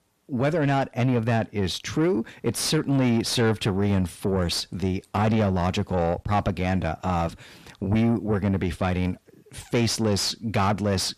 whether or not any of that is true it certainly served to reinforce the ideological propaganda of we were going to be fighting faceless godless